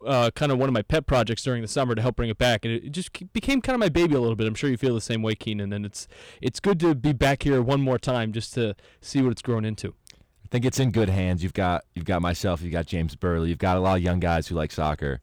uh, kind of one of my pet projects during the summer to help bring it back, and it just became kind of my baby a little bit. I'm sure you feel the same way, Keenan. And it's it's good to be back here one more time just to see what it's grown into. I think it's in good hands. You've got you've got myself, you've got James Burley, you've got a lot of young guys who like soccer.